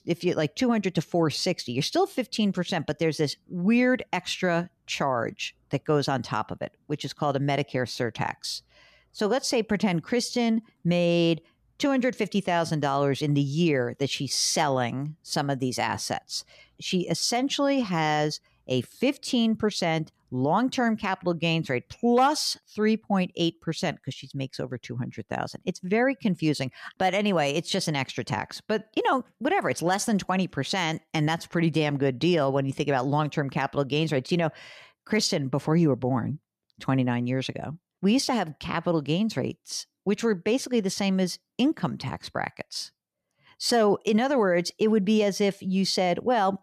if you like 200 to 460, you're still 15%, but there's this weird extra charge that goes on top of it, which is called a Medicare surtax. So let's say pretend Kristen made $250,000 in the year that she's selling some of these assets. She essentially has a 15% Long term capital gains rate plus 3.8% because she makes over 200000 It's very confusing. But anyway, it's just an extra tax. But, you know, whatever, it's less than 20%. And that's a pretty damn good deal when you think about long term capital gains rates. You know, Kristen, before you were born 29 years ago, we used to have capital gains rates, which were basically the same as income tax brackets. So in other words, it would be as if you said, well,